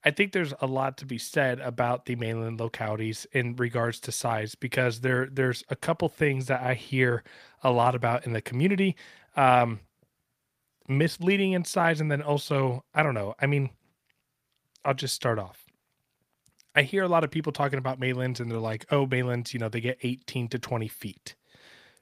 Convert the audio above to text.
i think there's a lot to be said about the mainland localities in regards to size because there, there's a couple things that i hear a lot about in the community um, misleading in size and then also i don't know i mean i'll just start off i hear a lot of people talking about mainland and they're like oh mainland you know they get 18 to 20 feet